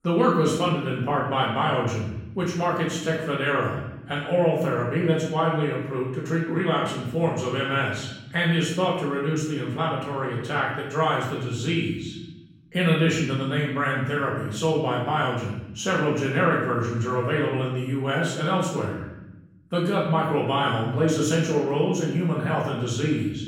The work was funded in part by Biogen, which markets Tecfidera, an oral therapy that's widely approved to treat relapsing forms of MS and is thought to reduce the inflammatory attack that drives the disease in addition to the name brand therapy sold by biogen several generic versions are available in the us and elsewhere the gut microbiome plays essential roles in human health and disease